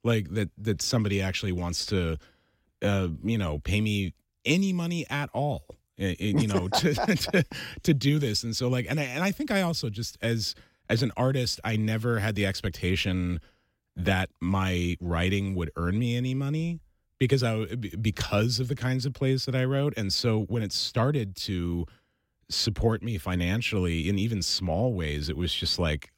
like that that somebody actually wants to uh, you know pay me any money at all you know to, to, to do this and so like and I, and I think I also just as as an artist I never had the expectation that my writing would earn me any money because I because of the kinds of plays that I wrote and so when it started to support me financially in even small ways it was just like